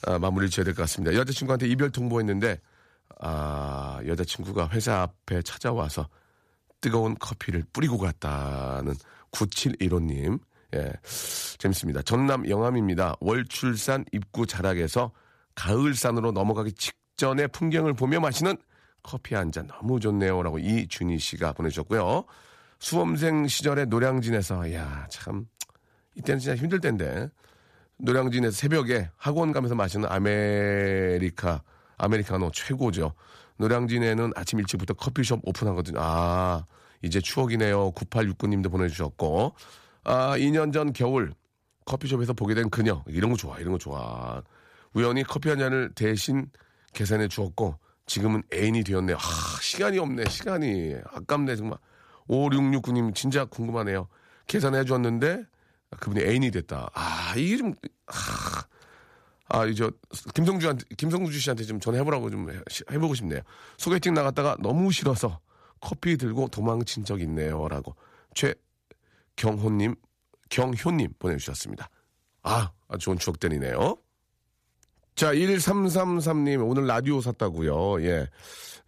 아, 마무리를 어야될것 같습니다. 여자친구한테 이별 통보했는데, 아, 여자친구가 회사 앞에 찾아와서 뜨거운 커피를 뿌리고 갔다는 971호님, 예, 재밌습니다. 전남 영암입니다. 월출산 입구 자락에서 가을산으로 넘어가기 직전에 풍경을 보며 마시는 커피 한잔 너무 좋네요라고 이준희 씨가 보내셨고요. 주 수험생 시절에 노량진에서 야참 이때는 진짜 힘들텐데 노량진에서 새벽에 학원 가면서 마시는 아메리카 아메리카노 최고죠. 노량진에는 아침 일찍부터 커피숍 오픈하거든. 요아 이제 추억이네요. 9869님도 보내주셨고. 아, 2년 전 겨울 커피숍에서 보게 된 그녀. 이런 거 좋아, 이런 거 좋아. 우연히 커피 한 잔을 대신 계산해 주었고 지금은 애인이 되었네요. 아, 시간이 없네, 시간이 아깝네 정말. 5 6 6 9님 진짜 궁금하네요. 계산해 주었는데 그분이 애인이 됐다. 아, 이게 좀아 아, 이제 김성주한 김성주 씨한테 좀 전해보라고 좀 해보고 싶네요. 소개팅 나갔다가 너무 싫어서 커피 들고 도망친 적 있네요라고 최 경호님, 경효님 보내주셨습니다. 아, 아주 좋은 추억들이네요. 자, 1333님, 오늘 라디오 샀다고요 예.